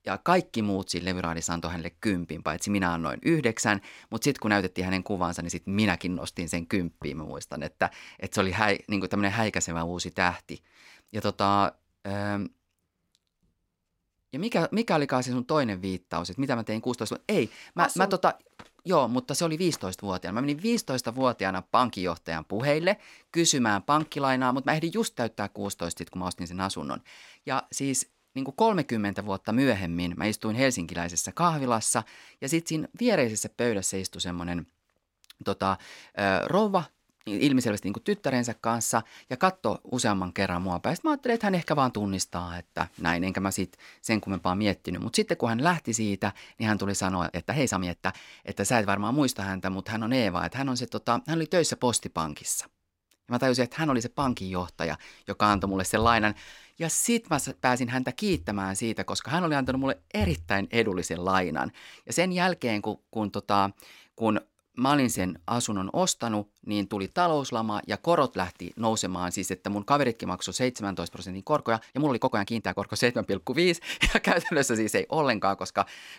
ja kaikki muut siinä levyraadissa antoi hänelle kympin, paitsi minä annoin yhdeksän. Mutta sitten kun näytettiin hänen kuvaansa, niin sitten minäkin nostin sen kymppiin, mä muistan. Että, että se oli hä- niin kuin tämmöinen uusi tähti. Ja tota, ähm, ja mikä, mikä olikaan se sun toinen viittaus, että mitä mä tein 16 Ei, mä, mä tota, joo, mutta se oli 15-vuotiaana. Mä menin 15-vuotiaana pankkijohtajan puheille kysymään pankkilainaa, mutta mä ehdin just täyttää 16, kun mä ostin sen asunnon. Ja siis niin kuin 30 vuotta myöhemmin mä istuin helsinkiläisessä kahvilassa ja sit siinä viereisessä pöydässä istui semmoinen tota, rouva ilmiselvästi niin tyttärensä kanssa ja katso useamman kerran mua päin. mä ajattelin, että hän ehkä vaan tunnistaa, että näin, enkä mä sit sen kummempaa miettinyt. Mutta sitten kun hän lähti siitä, niin hän tuli sanoa, että hei Sami, että, että sä et varmaan muista häntä, mutta hän on Eeva. Että hän, on se, tota, hän oli töissä postipankissa. Ja mä tajusin, että hän oli se pankinjohtaja, joka antoi mulle sen lainan. Ja sitten mä pääsin häntä kiittämään siitä, koska hän oli antanut mulle erittäin edullisen lainan. Ja sen jälkeen, kun, kun, tota, kun mä olin sen asunnon ostanut, niin tuli talouslama ja korot lähti nousemaan, siis että mun kaveritkin maksoi 17 prosentin korkoja ja mulla oli koko ajan kiinteä korko 7,5 ja käytännössä siis ei ollenkaan, koska